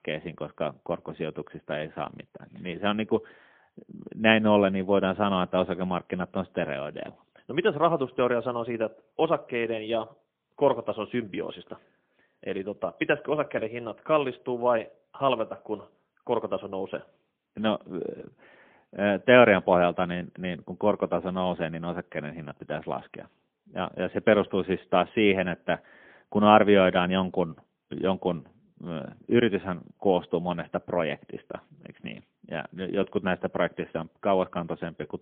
koska korkosijoituksista ei saa mitään. Niin se on niin kuin, näin ollen niin voidaan sanoa, että osakemarkkinat on stereoideilla. No mitäs rahoitusteoria sanoo siitä, että osakkeiden ja korkotason symbioosista? Eli tota, pitäisikö osakkeiden hinnat kallistua vai halveta, kun korkotaso nousee? No, Teorian pohjalta, niin, niin kun korkotaso nousee, niin osakkeen hinnat pitäisi laskea, ja, ja se perustuu siis taas siihen, että kun arvioidaan jonkun, jonkun yrityshän koostuu monesta projektista, eikö niin, ja jotkut näistä projektista on kauaskantoisempia